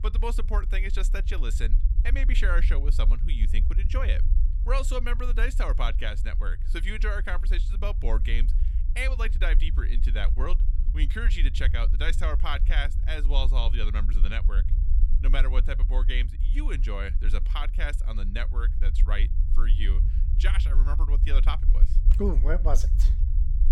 But the most important thing is just that you listen, and maybe share our show with someone who you think would enjoy it. We're also a member of the Dice Tower Podcast Network. So, if you enjoy our conversations about board games and would like to dive deeper into that world, we encourage you to check out the Dice Tower Podcast as well as all of the other members of the network. No matter what type of board games you enjoy, there's a podcast on the network that's right for you. Josh, I remembered what the other topic was. Ooh, what was it?